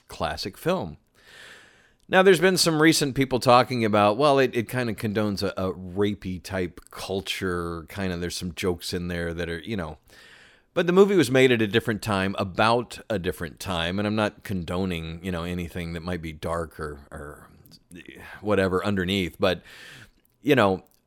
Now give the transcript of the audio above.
classic film. Now, there's been some recent people talking about, well, it, it kind of condones a, a rapey type culture. Kind of, there's some jokes in there that are, you know. But the movie was made at a different time, about a different time. And I'm not condoning, you know, anything that might be dark or, or whatever underneath. But, you know.